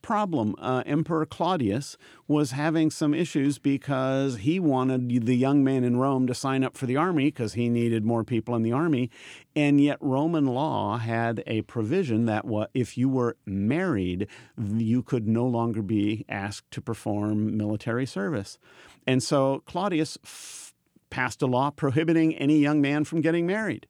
problem. Uh, Emperor Claudius was having some issues because he wanted the young man in Rome to sign up for the army because he needed more people in the army. And yet, Roman law had a provision that what, if you were married, you could no longer be asked to perform military service. And so, Claudius passed a law prohibiting any young man from getting married.